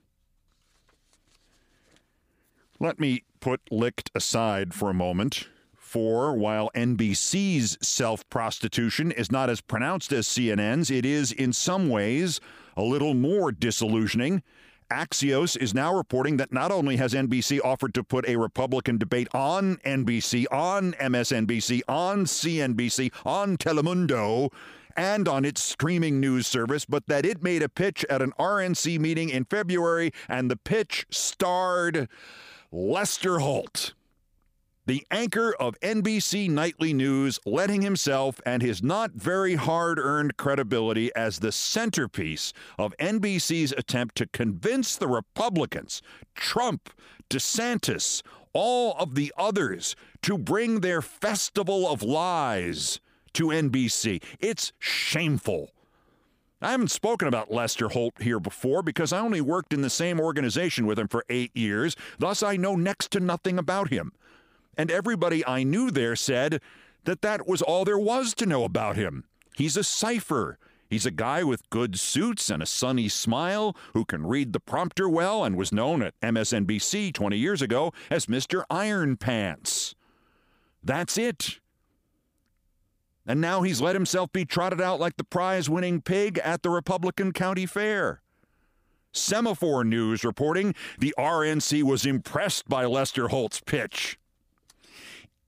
Let me. Put licked aside for a moment. For while NBC's self prostitution is not as pronounced as CNN's, it is in some ways a little more disillusioning. Axios is now reporting that not only has NBC offered to put a Republican debate on NBC, on MSNBC, on CNBC, on Telemundo, and on its streaming news service, but that it made a pitch at an RNC meeting in February and the pitch starred. Lester Holt, the anchor of NBC Nightly News, letting himself and his not very hard earned credibility as the centerpiece of NBC's attempt to convince the Republicans, Trump, DeSantis, all of the others to bring their festival of lies to NBC. It's shameful. I haven't spoken about Lester Holt here before because I only worked in the same organization with him for eight years, thus, I know next to nothing about him. And everybody I knew there said that that was all there was to know about him. He's a cipher. He's a guy with good suits and a sunny smile who can read the prompter well and was known at MSNBC 20 years ago as Mr. Iron Pants. That's it. And now he's let himself be trotted out like the prize winning pig at the Republican County Fair. Semaphore News reporting the RNC was impressed by Lester Holt's pitch.